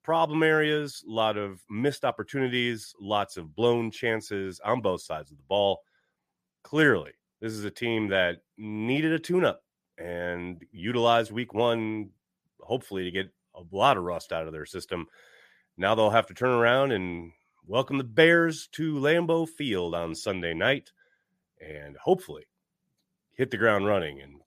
problem areas, a lot of missed opportunities, lots of blown chances on both sides of the ball. Clearly, this is a team that needed a tune-up and utilized Week One hopefully to get a lot of rust out of their system. Now they'll have to turn around and welcome the Bears to Lambeau Field on Sunday night, and hopefully hit the ground running and.